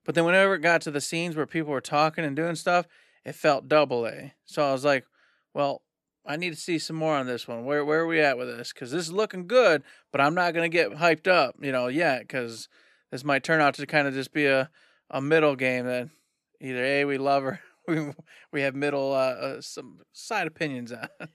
but then whenever it got to the scenes where people were talking and doing stuff it felt double a so i was like well i need to see some more on this one where where are we at with this because this is looking good but i'm not going to get hyped up you know yet because this might turn out to kind of just be a a middle game that either a we love her we we have middle uh, uh some side opinions on and